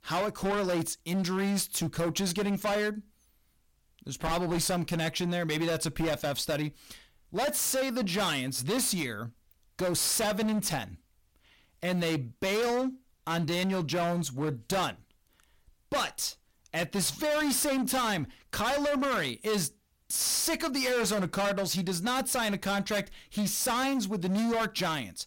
how it correlates injuries to coaches getting fired. There's probably some connection there, maybe that's a PFF study. Let's say the Giants this year go 7 and 10. And they bail on Daniel Jones. We're done. But at this very same time, Kyler Murray is sick of the Arizona Cardinals. He does not sign a contract, he signs with the New York Giants.